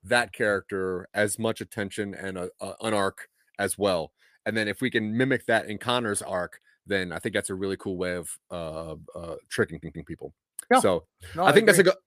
that character as much attention and a, a, an arc as well and then if we can mimic that in connors arc then i think that's a really cool way of uh, uh tricking people yeah. so no, i think I that's a